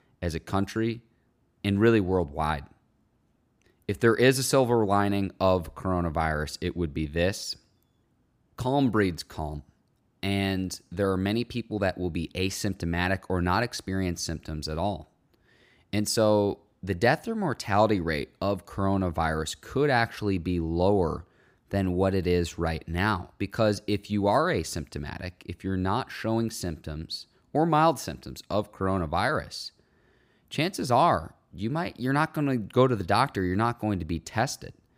as a country and really worldwide. If there is a silver lining of coronavirus, it would be this calm breeds calm. And there are many people that will be asymptomatic or not experience symptoms at all. And so the death or mortality rate of coronavirus could actually be lower than what it is right now because if you are asymptomatic if you're not showing symptoms or mild symptoms of coronavirus chances are you might you're not going to go to the doctor you're not going to be tested